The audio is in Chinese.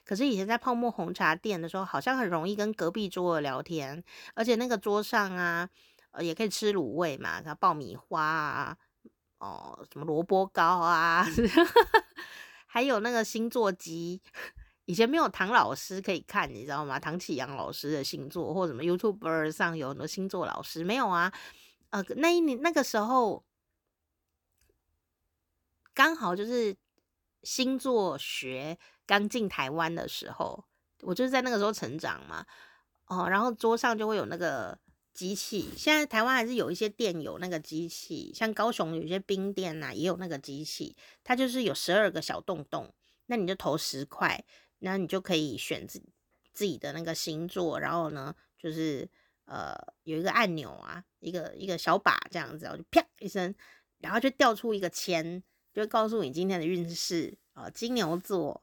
可是以前在泡沫红茶店的时候，好像很容易跟隔壁桌的聊天，而且那个桌上啊，呃，也可以吃卤味嘛，然爆米花啊。哦，什么萝卜糕啊，还有那个星座机，以前没有唐老师可以看，你知道吗？唐启阳老师的星座，或者什么 YouTube 上有很多星座老师，没有啊？呃，那一年那个时候刚好就是星座学刚进台湾的时候，我就是在那个时候成长嘛。哦，然后桌上就会有那个。机器现在台湾还是有一些店有那个机器，像高雄有些冰店呐、啊，也有那个机器。它就是有十二个小洞洞，那你就投十块，那你就可以选自自己的那个星座。然后呢，就是呃有一个按钮啊，一个一个小把这样子，然后就啪一声，然后就掉出一个签，就告诉你今天的运势啊、呃，金牛座啊